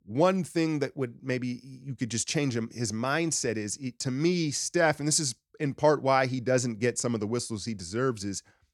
one thing that would maybe you could just change him his mindset is, to me, Steph, and this is in part why he doesn't get some of the whistles he deserves, is